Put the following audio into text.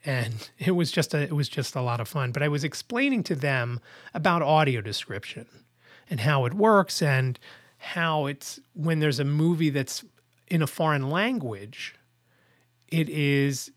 and it was just a it was just a lot of fun, but I was explaining to them about audio description and how it works, and how it's when there's a movie that's in a foreign language it is